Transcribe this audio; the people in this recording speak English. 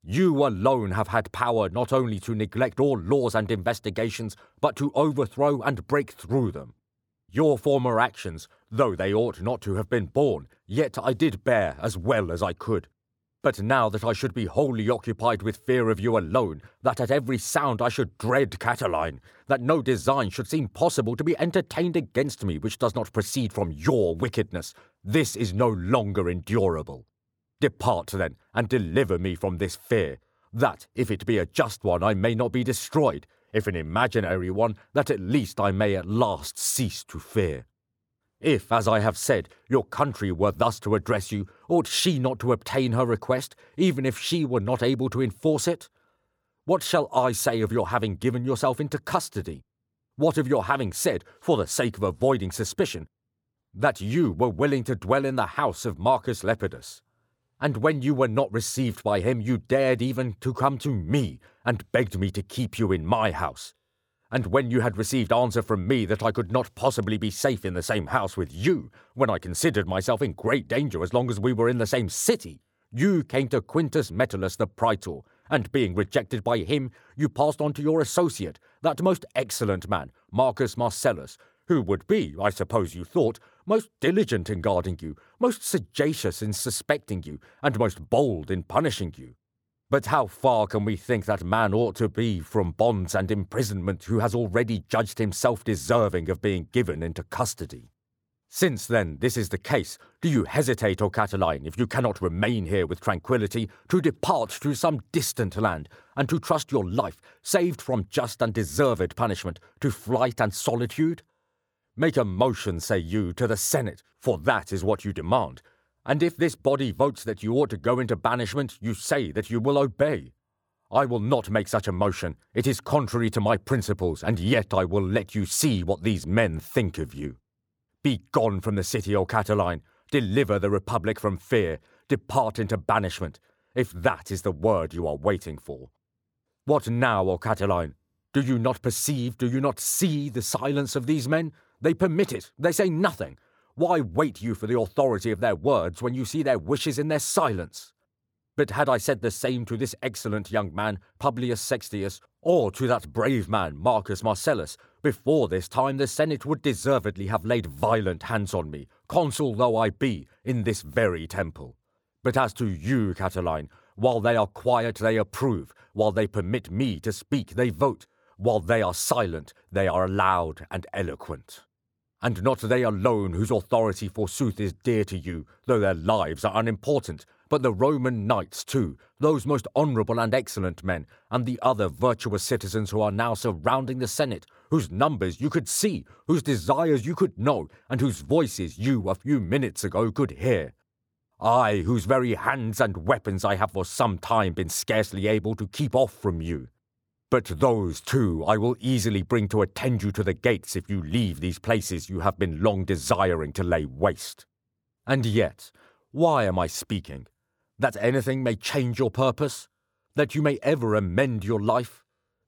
You alone have had power not only to neglect all laws and investigations, but to overthrow and break through them your former actions, though they ought not to have been born, yet I did bear as well as I could. But now that I should be wholly occupied with fear of you alone, that at every sound I should dread Catiline, that no design should seem possible to be entertained against me which does not proceed from your wickedness, this is no longer endurable. Depart then, and deliver me from this fear, that if it be a just one, I may not be destroyed. If an imaginary one, that at least I may at last cease to fear. If, as I have said, your country were thus to address you, ought she not to obtain her request, even if she were not able to enforce it? What shall I say of your having given yourself into custody? What of your having said, for the sake of avoiding suspicion, that you were willing to dwell in the house of Marcus Lepidus? And when you were not received by him, you dared even to come to me, and begged me to keep you in my house. And when you had received answer from me that I could not possibly be safe in the same house with you, when I considered myself in great danger as long as we were in the same city, you came to Quintus Metellus the Praetor, and being rejected by him, you passed on to your associate, that most excellent man, Marcus Marcellus. Who would be, I suppose you thought, most diligent in guarding you, most sagacious in suspecting you, and most bold in punishing you? But how far can we think that man ought to be from bonds and imprisonment who has already judged himself deserving of being given into custody? Since, then, this is the case, do you hesitate, O Catiline, if you cannot remain here with tranquillity, to depart to some distant land, and to trust your life, saved from just and deserved punishment, to flight and solitude? Make a motion, say you, to the Senate, for that is what you demand. And if this body votes that you ought to go into banishment, you say that you will obey. I will not make such a motion. It is contrary to my principles, and yet I will let you see what these men think of you. Be gone from the city, O Catiline. Deliver the Republic from fear. Depart into banishment, if that is the word you are waiting for. What now, O Catiline? Do you not perceive, do you not see the silence of these men? They permit it, they say nothing. Why wait you for the authority of their words when you see their wishes in their silence? But had I said the same to this excellent young man, Publius Sextius, or to that brave man, Marcus Marcellus, before this time the Senate would deservedly have laid violent hands on me, consul though I be, in this very temple. But as to you, Catiline, while they are quiet they approve, while they permit me to speak they vote. While they are silent, they are loud and eloquent. And not they alone, whose authority forsooth is dear to you, though their lives are unimportant, but the Roman knights too, those most honourable and excellent men, and the other virtuous citizens who are now surrounding the Senate, whose numbers you could see, whose desires you could know, and whose voices you a few minutes ago could hear. I, whose very hands and weapons I have for some time been scarcely able to keep off from you. But those, too, I will easily bring to attend you to the gates if you leave these places you have been long desiring to lay waste. And yet, why am I speaking? That anything may change your purpose? That you may ever amend your life?